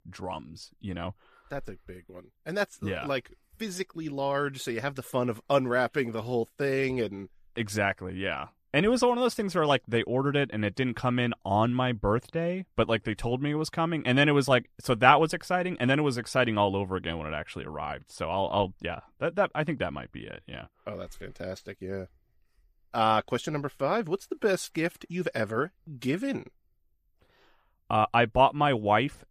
drums you know that's a big one and that's yeah. like physically large so you have the fun of unwrapping the whole thing and exactly yeah and it was one of those things where like they ordered it and it didn't come in on my birthday but like they told me it was coming and then it was like so that was exciting and then it was exciting all over again when it actually arrived so i'll i'll yeah that that i think that might be it yeah oh that's fantastic yeah uh question number 5 what's the best gift you've ever given Uh I bought my wife